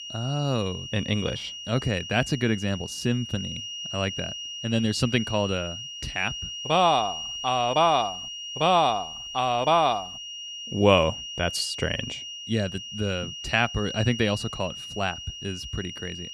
Oh. In English. Okay, that's a good example. Symphony. I like that. And then there's something called a tap. Ba, ah, ba, ba, ah, ba. Whoa, that's strange. Yeah, the the tap or I think they also call it flap is pretty crazy.